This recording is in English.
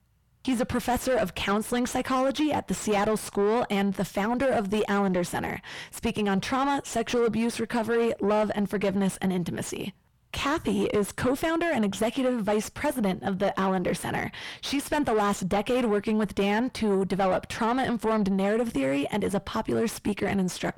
He's a professor of counseling psychology at the Seattle School and the founder of the Allender Center, speaking on trauma, sexual abuse recovery, love and forgiveness, and intimacy. Kathy is co founder and executive vice president of the Allender Center. She spent the last decade working with Dan to develop trauma informed narrative theory and is a popular speaker and